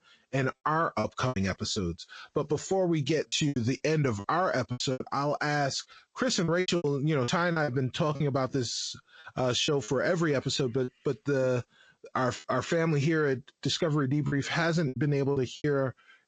in our upcoming episodes but before we get to the end of our episode i'll ask chris and rachel you know ty and i have been talking about this uh show for every episode but but the our our family here at discovery debrief hasn't been able to hear